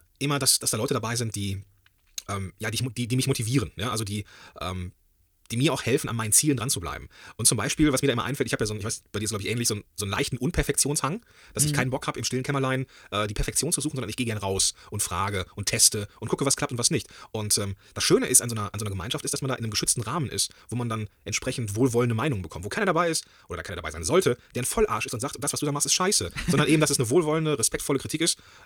immer, dass, dass da Leute dabei sind, die ähm, ja die, die, die mich motivieren. Ja. Also die ähm, die mir auch helfen, an meinen Zielen dran zu bleiben. Und zum Beispiel, was mir da immer einfällt, ich habe ja so einen, ich weiß, bei dir ist, glaube ich, ähnlich, so einen, so einen leichten Unperfektionshang, dass mm. ich keinen Bock habe, im stillen Kämmerlein äh, die Perfektion zu suchen, sondern ich gehe gern raus und frage und teste und gucke, was klappt und was nicht. Und ähm, das Schöne ist an so, einer, an so einer Gemeinschaft, ist, dass man da in einem geschützten Rahmen ist, wo man dann entsprechend wohlwollende Meinungen bekommt, wo keiner dabei ist, oder da keiner dabei sein sollte, der ein Vollarsch ist und sagt, das, was du da machst, ist scheiße. Sondern eben, dass es eine wohlwollende, respektvolle Kritik ist.